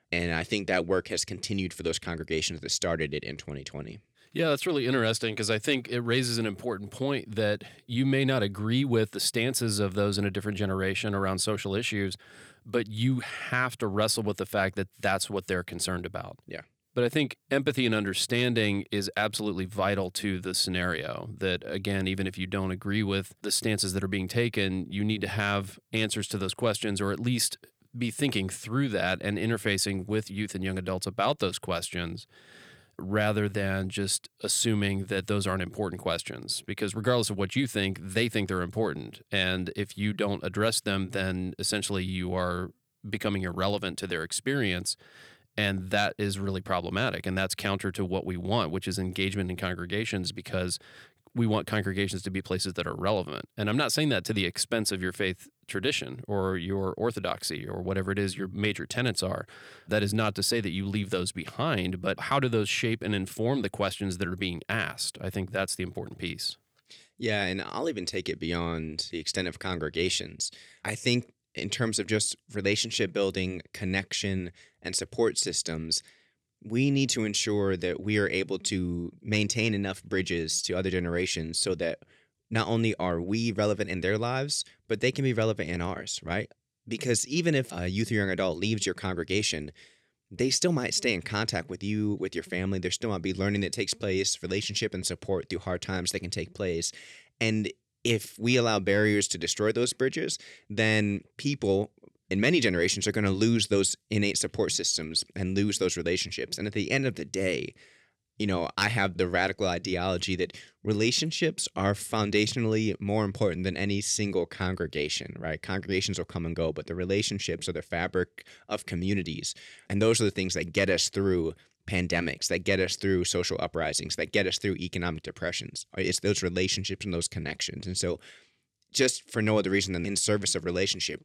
and i think that work has continued for those congregations that started it in 2020 yeah, that's really interesting because I think it raises an important point that you may not agree with the stances of those in a different generation around social issues, but you have to wrestle with the fact that that's what they're concerned about. Yeah. But I think empathy and understanding is absolutely vital to the scenario. That, again, even if you don't agree with the stances that are being taken, you need to have answers to those questions or at least be thinking through that and interfacing with youth and young adults about those questions. Rather than just assuming that those aren't important questions, because regardless of what you think, they think they're important. And if you don't address them, then essentially you are becoming irrelevant to their experience. And that is really problematic. And that's counter to what we want, which is engagement in congregations, because we want congregations to be places that are relevant. And I'm not saying that to the expense of your faith. Tradition or your orthodoxy or whatever it is your major tenets are. That is not to say that you leave those behind, but how do those shape and inform the questions that are being asked? I think that's the important piece. Yeah, and I'll even take it beyond the extent of congregations. I think in terms of just relationship building, connection, and support systems, we need to ensure that we are able to maintain enough bridges to other generations so that. Not only are we relevant in their lives, but they can be relevant in ours, right? Because even if a youth or young adult leaves your congregation, they still might stay in contact with you, with your family. There still might be learning that takes place, relationship and support through hard times that can take place. And if we allow barriers to destroy those bridges, then people in many generations are going to lose those innate support systems and lose those relationships. And at the end of the day, you know, I have the radical ideology that relationships are foundationally more important than any single congregation, right? Congregations will come and go, but the relationships are the fabric of communities. And those are the things that get us through pandemics, that get us through social uprisings, that get us through economic depressions. Right? It's those relationships and those connections. And so, just for no other reason than in service of relationship,